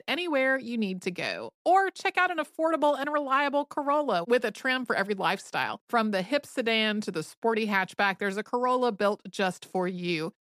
anywhere you need to go. Or check out an affordable and reliable Corolla with a trim for every lifestyle. From the hip sedan to the sporty hatchback, there's a Corolla built just for you.